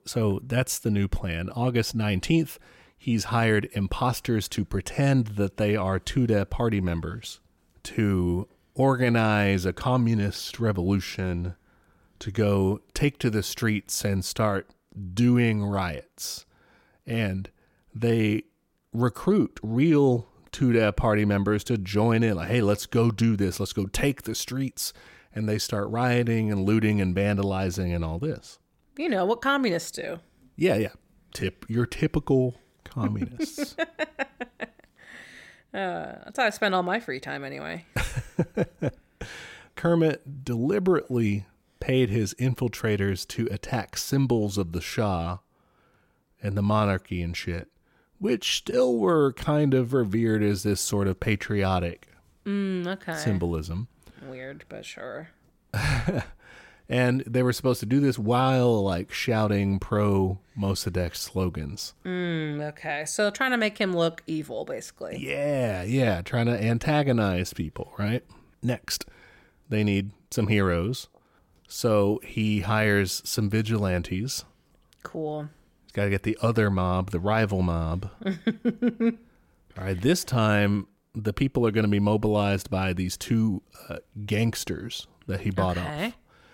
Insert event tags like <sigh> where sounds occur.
so that's the new plan. August 19th, he's hired imposters to pretend that they are Tude Party members to organize a communist revolution to go take to the streets and start doing riots. And they recruit real Tude Party members to join in like hey, let's go do this. Let's go take the streets. And they start rioting and looting and vandalizing and all this. You know what communists do?: Yeah, yeah, tip. Your typical communist. <laughs> uh, that's how I spend all my free time anyway. <laughs> Kermit deliberately paid his infiltrators to attack symbols of the Shah and the monarchy and shit, which still were kind of revered as this sort of patriotic mm, okay. symbolism. Weird, but sure. <laughs> and they were supposed to do this while like shouting pro Mosaddegh slogans. Mm, okay. So trying to make him look evil, basically. Yeah. Yeah. Trying to antagonize people. Right. Next, they need some heroes. So he hires some vigilantes. Cool. He's got to get the other mob, the rival mob. <laughs> All right. This time. The people are going to be mobilized by these two uh, gangsters that he bought okay. off.